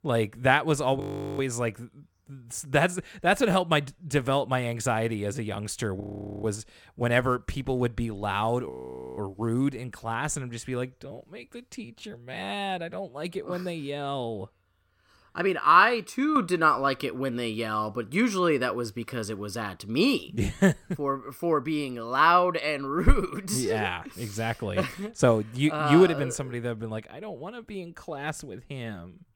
Like, that was always like. That's that's what helped my develop my anxiety as a youngster was whenever people would be loud or rude in class, and I'd just be like, Don't make the teacher mad. I don't like it when they yell. I mean, I too did not like it when they yell, but usually that was because it was at me yeah. for, for being loud and rude. yeah, exactly. So you, you would have been somebody that would have been like, I don't want to be in class with him.